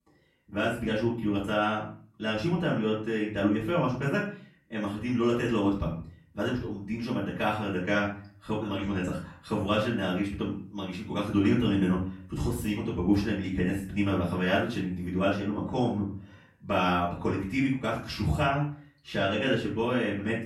ואז בגלל שהוא כאילו רצה להרשים אותם להיות עם תעלול יפה או משהו כזה, הם מחליטים לא לתת לו עוד פעם, ואז הם פשוט עומדים שם דקה אחר דקה, זה מרגיש כמו נצח. חבורה של נערים שפתאום מרגישים כל כך גדולים יותר ממנו, פשוט חוסמים אותו בגוף שלהם להיכנס את פנימה, והחוויה הזאת של אינדיבידואל שאין לו מקום בקולקטיב היא כל כך קשוחה, שהרגע הזה שבו באמת